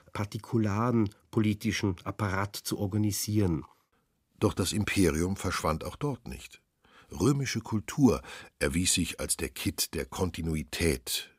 partikularen politischen Apparat zu organisieren. Doch das Imperium verschwand auch dort nicht. Römische Kultur erwies sich als der Kitt der Kontinuität,